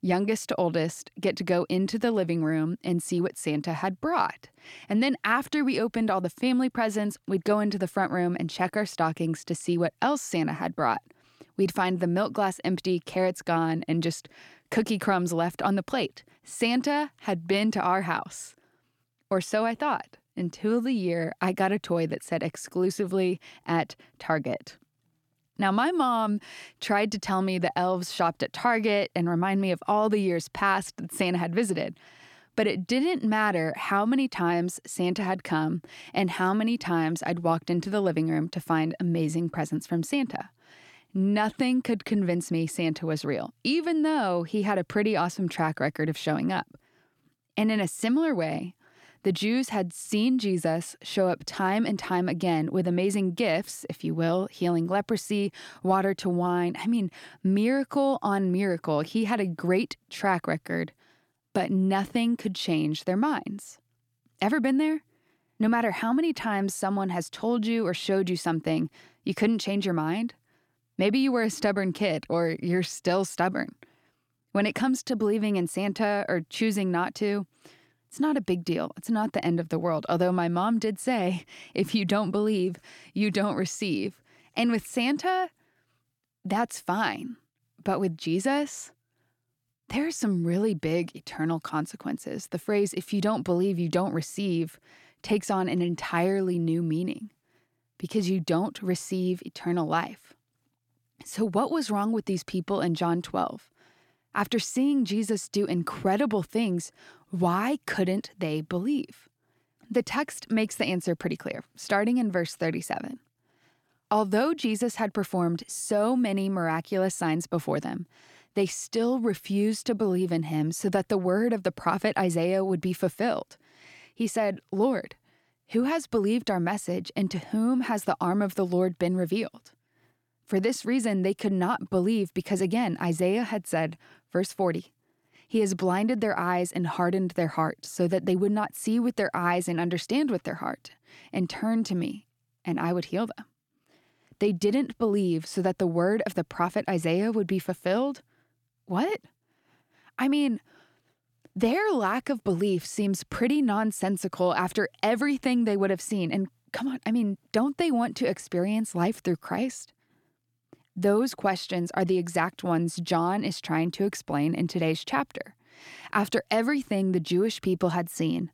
youngest to oldest get to go into the living room and see what santa had brought and then after we opened all the family presents we'd go into the front room and check our stockings to see what else santa had brought we'd find the milk glass empty carrots gone and just cookie crumbs left on the plate santa had been to our house or so i thought until the year i got a toy that said exclusively at target now, my mom tried to tell me the elves shopped at Target and remind me of all the years past that Santa had visited. But it didn't matter how many times Santa had come and how many times I'd walked into the living room to find amazing presents from Santa. Nothing could convince me Santa was real, even though he had a pretty awesome track record of showing up. And in a similar way, the Jews had seen Jesus show up time and time again with amazing gifts, if you will, healing leprosy, water to wine. I mean, miracle on miracle. He had a great track record, but nothing could change their minds. Ever been there? No matter how many times someone has told you or showed you something, you couldn't change your mind? Maybe you were a stubborn kid or you're still stubborn. When it comes to believing in Santa or choosing not to, it's not a big deal. It's not the end of the world. Although my mom did say, if you don't believe, you don't receive. And with Santa, that's fine. But with Jesus, there are some really big eternal consequences. The phrase, if you don't believe, you don't receive, takes on an entirely new meaning because you don't receive eternal life. So, what was wrong with these people in John 12? After seeing Jesus do incredible things, why couldn't they believe? The text makes the answer pretty clear, starting in verse 37. Although Jesus had performed so many miraculous signs before them, they still refused to believe in him so that the word of the prophet Isaiah would be fulfilled. He said, Lord, who has believed our message and to whom has the arm of the Lord been revealed? For this reason, they could not believe because, again, Isaiah had said, verse 40, He has blinded their eyes and hardened their hearts so that they would not see with their eyes and understand with their heart, and turn to me, and I would heal them. They didn't believe so that the word of the prophet Isaiah would be fulfilled. What? I mean, their lack of belief seems pretty nonsensical after everything they would have seen. And come on, I mean, don't they want to experience life through Christ? Those questions are the exact ones John is trying to explain in today's chapter. After everything the Jewish people had seen,